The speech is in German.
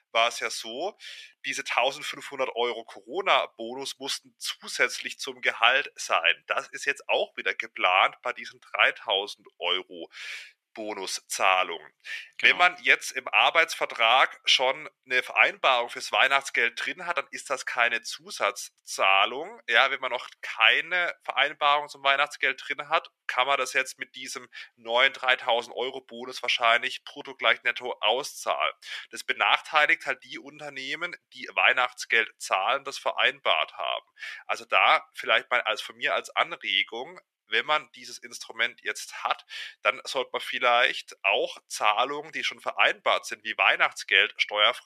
war es ja so, diese 1500 Euro Corona-Bonus mussten zusätzlich zum Gehalt sein. Das ist jetzt auch wieder geplant bei diesen 3000 Euro. Bonuszahlung. Genau. Wenn man jetzt im Arbeitsvertrag schon eine Vereinbarung fürs Weihnachtsgeld drin hat, dann ist das keine Zusatzzahlung. Ja, wenn man noch keine Vereinbarung zum Weihnachtsgeld drin hat, kann man das jetzt mit diesem neuen 3000 Euro Bonus wahrscheinlich brutto gleich netto auszahlen. Das benachteiligt halt die Unternehmen, die Weihnachtsgeld zahlen, das vereinbart haben. Also da vielleicht mal als von mir als Anregung, wenn man dieses Instrument jetzt hat, dann sollte man vielleicht auch Zahlungen, die schon vereinbart sind, wie Weihnachtsgeld